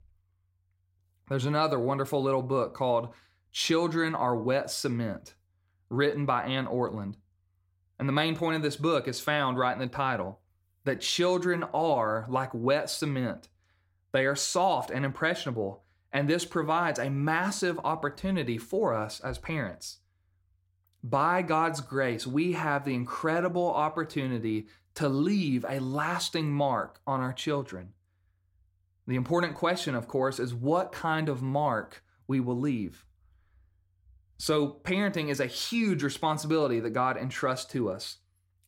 there's another wonderful little book called children are wet cement written by anne ortland and the main point of this book is found right in the title that children are like wet cement they are soft and impressionable and this provides a massive opportunity for us as parents by god's grace we have the incredible opportunity to leave a lasting mark on our children. The important question, of course, is what kind of mark we will leave. So, parenting is a huge responsibility that God entrusts to us,